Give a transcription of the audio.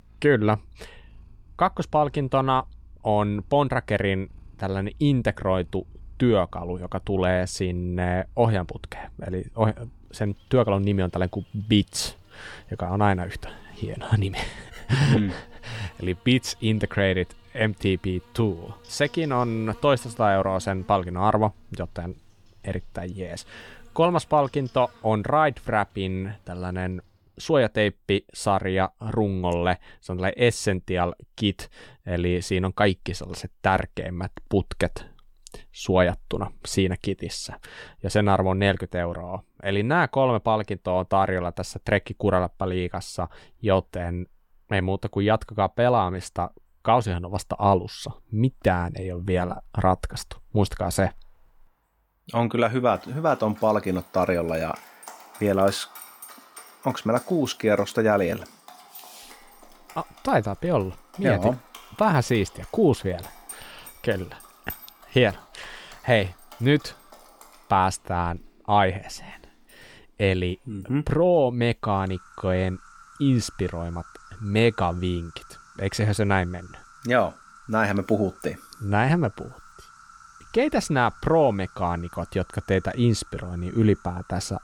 Kyllä. Kakkospalkintona on Pondrakerin integroitu, työkalu, joka tulee sinne ohjanputkeen. Eli ohi- sen työkalun nimi on tällainen kuin Bits, joka on aina yhtä hiena nimi. Mm. eli Bits Integrated MTP Tool. Sekin on toista euroa sen palkinnon arvo, joten erittäin jees. Kolmas palkinto on Ride Wrapin tällainen suojateippisarja rungolle. Se on tällainen Essential Kit, eli siinä on kaikki sellaiset tärkeimmät putket, suojattuna siinä kitissä. Ja sen arvo on 40 euroa. Eli nämä kolme palkintoa on tarjolla tässä Trekki liikassa, joten ei muuta kuin jatkakaa pelaamista. Kausihan on vasta alussa. Mitään ei ole vielä ratkaistu. Muistakaa se. On kyllä hyvät, hyvät on palkinnot tarjolla ja vielä olisi, onko meillä kuusi kierrosta jäljellä? Taitaa olla. Mieti. Vähän siistiä. Kuusi vielä. Kyllä. Hieno. Hei, nyt päästään aiheeseen. Eli mm-hmm. pro-mekaanikkojen inspiroimat megavinkit. Eikö sehän se näin mennyt? Joo, näinhän me puhuttiin. Näinhän me puhuttiin. Keitäs nämä pro-mekaanikot, jotka teitä inspiroi, niin ylipäätänsä